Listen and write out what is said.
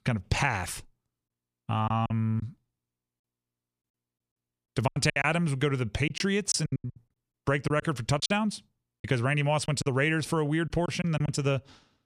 kind of path? Um, Devonte Adams would go to the Patriots and break the record for touchdowns because Randy Moss went to the Raiders for a weird portion. And then went to the